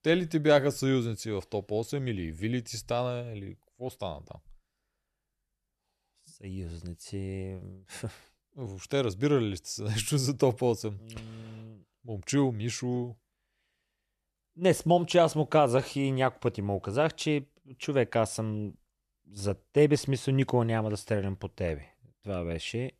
те ли ти бяха съюзници в топ 8 или вили ти стана, или какво стана там? Съюзници... Въобще разбирали ли сте се нещо за ТОП 8? Момчил, Мишо? Не, с момче аз му казах и няколко пъти му казах, че човек, аз съм за тебе в смисъл, никога няма да стрелям по тебе. Това беше.